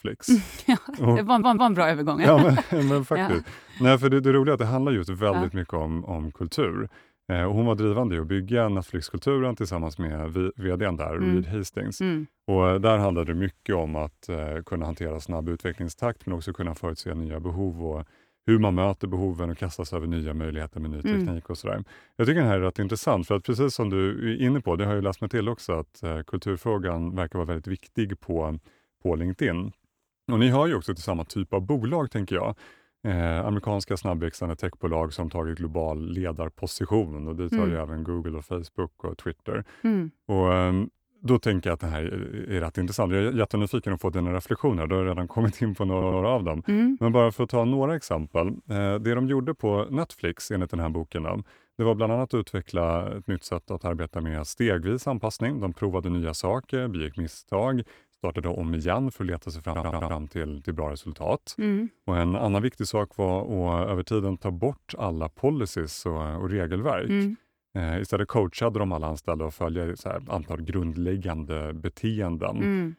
Ja, och, det var en bra övergång. Ja, men, men faktiskt. Ja. Nej, för det det är roliga är att det handlar ju väldigt ja. mycket om, om kultur. Hon var drivande i att bygga Netflix-kulturen tillsammans med vdn där, Reed mm. Hastings, mm. och där handlade det mycket om att kunna hantera snabb utvecklingstakt, men också kunna förutse nya behov, och hur man möter behoven och kastas över nya möjligheter med ny teknik. Mm. Och jag tycker det här är rätt intressant, för att precis som du är inne på, det har jag läst mig till också, att kulturfrågan verkar vara väldigt viktig på, på Linkedin, och ni har ju också till samma typ av bolag, tänker jag. Eh, amerikanska snabbväxande techbolag som tagit global ledarposition. Dit ju mm. även Google, och Facebook och Twitter. Mm. Och eh, Då tänker jag att det här är rätt intressant. Jag är jättenyfiken att få dina reflektioner, du har redan kommit in på några av dem. Mm. Men bara för att ta några exempel. Eh, det de gjorde på Netflix enligt den här boken, det var bland annat att utveckla ett nytt sätt att arbeta med stegvis anpassning. De provade nya saker, begick misstag startade om igen för att leta sig fram till, till bra resultat. Mm. Och en annan viktig sak var att över tiden ta bort alla policies och, och regelverk. Mm. Eh, istället coachade de alla anställda att följa ett antal grundläggande beteenden.